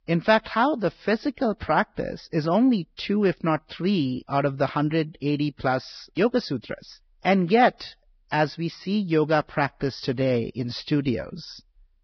In fact, how the physical practice is only two, if not three, out of the 180 plus yoga sutras. And yet, as we see yoga practice today in studios,